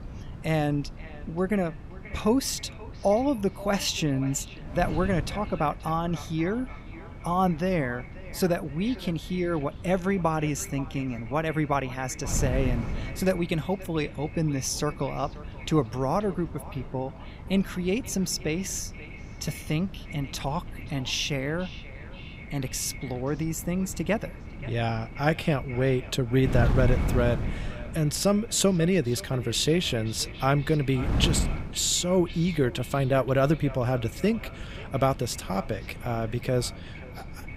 And we're going to post all of the questions that we're going to talk about on here, on there, so that we can hear what everybody is thinking and what everybody has to say. And so that we can hopefully open this circle up to a broader group of people and create some space to think and talk and share and explore these things together. Yeah, I can't wait to read that Reddit thread, and some so many of these conversations. I'm going to be just so eager to find out what other people have to think about this topic, uh, because